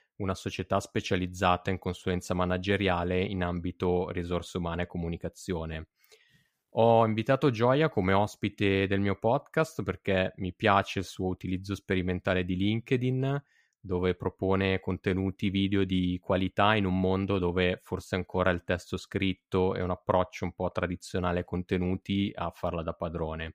una società specializzata in consulenza manageriale in ambito risorse umane e comunicazione. Ho invitato Gioia come ospite del mio podcast perché mi piace il suo utilizzo sperimentale di LinkedIn, dove propone contenuti video di qualità in un mondo dove forse ancora il testo scritto è un approccio un po' tradizionale ai contenuti a farla da padrone.